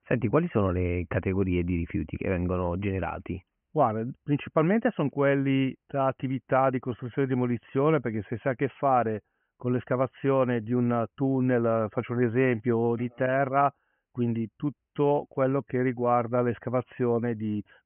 Senti, quali sono le categorie di rifiuti che vengono generati? Guarda, principalmente sono quelli tra attività di costruzione e demolizione, perché se si ha a che fare con l'escavazione di un tunnel, faccio un esempio, di terra, quindi tutto quello che riguarda l'escavazione di